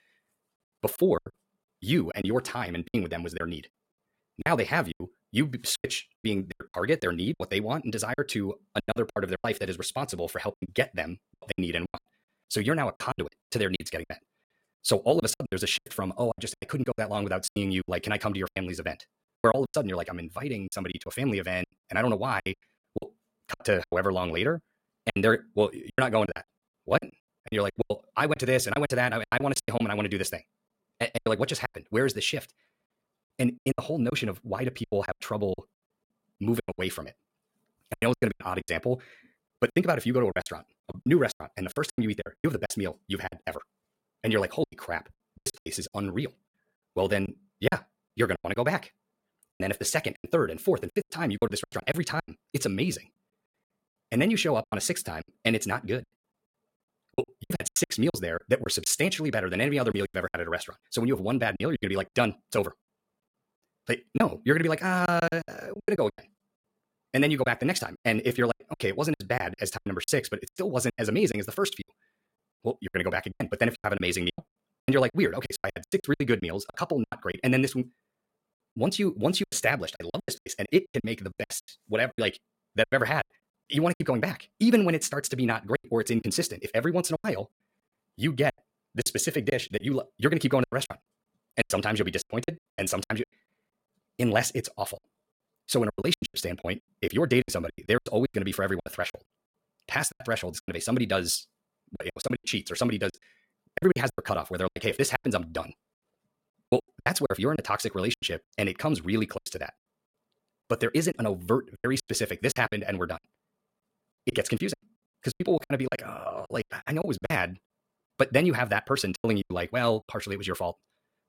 Before, you and your time and being with them was their need now they have you you b- switch to being their target their need what they want and desire to another part of their life that is responsible for helping get them what they need and want so you're now a conduit to their needs getting met so all of a sudden there's a shift from oh i just i couldn't go that long without seeing you like can i come to your family's event where all of a sudden you're like, I'm inviting somebody to a family event and I don't know why. Well, cut to however long later. And they're, well, you're not going to that. What? And you're like, well, I went to this and I went to that and I, I want to stay home and I want to do this thing. And, and you're like, what just happened? Where is the shift? And in the whole notion of why do people have trouble moving away from it? And I know it's going to be an odd example, but think about if you go to a restaurant, a new restaurant, and the first time you eat there, you have the best meal you've had ever. And you're like, holy crap, this place is unreal. Well, then, yeah, you're going to want to go back. And then, if the second and third and fourth and fifth time you go to this restaurant, every time it's amazing. And then you show up on a sixth time and it's not good. Well, You've had six meals there that were substantially better than any other meal you've ever had at a restaurant. So, when you have one bad meal, are you going to be like, done, it's over? But no, you're going to be like, uh, I'm going to go again. And then you go back the next time. And if you're like, okay, it wasn't as bad as time number six, but it still wasn't as amazing as the first few, well, you're going to go back again. But then if you have an amazing meal, and you're like weird. Okay, so I had six really good meals, a couple not great, and then this. W- once you once you've established, I love this place, and it can make the best whatever like that I've ever had. You want to keep going back, even when it starts to be not great or it's inconsistent. If every once in a while you get this specific dish that you lo- you're going to keep going to that restaurant, and sometimes you'll be disappointed, and sometimes you. Unless it's awful. So, in a relationship standpoint, if you're dating somebody, there is always going to be for everyone a threshold. Past that threshold is kind of a somebody does what, you know, somebody cheats or somebody does, everybody has their cutoff where they're like, hey, if this happens, I'm done. Well, that's where if you're in a toxic relationship and it comes really close to that, but there isn't an overt, very specific, this happened and we're done. It gets confusing because people will kind of be like, oh, like, I know it was bad. But then you have that person telling you, like, well, partially it was your fault.